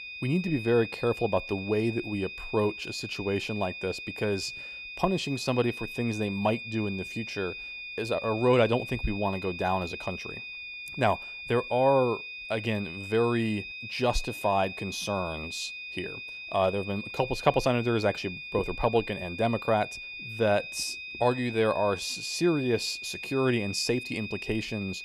we need to be very careful about the way that we approach a situation like this because punishing somebody for things they might do in the future is a road i don't think we want to go down as a country now there are Again, very justified concerns here. Uh, there have been a couple, a couple of senators, actually both Republican and Democrat, that argue there are serious security and safety implications